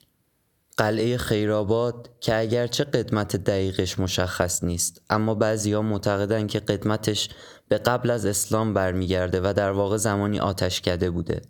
قلعه خیرآباد که اگرچه قدمت دقیقش مشخص نیست اما بعضی ها معتقدن که قدمتش به قبل از اسلام برمیگرده و در واقع زمانی آتش کده بوده